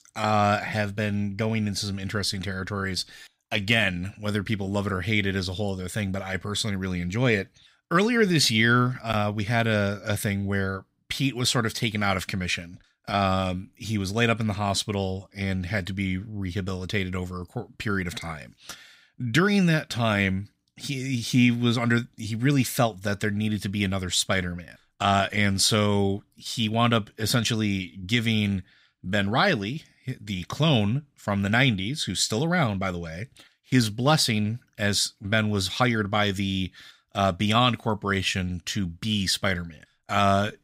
have been going into some interesting territories. Again, whether people love it or hate it is a whole other thing, but I personally really enjoy it. Earlier this year, uh, we had a, a thing where Pete was sort of taken out of commission. Um, he was laid up in the hospital and had to be rehabilitated over a court- period of time. During that time, he he was under. He really felt that there needed to be another Spider-Man, uh, and so he wound up essentially giving Ben Riley, the clone from the '90s, who's still around by the way, his blessing as Ben was hired by the uh, Beyond Corporation to be Spider-Man, uh,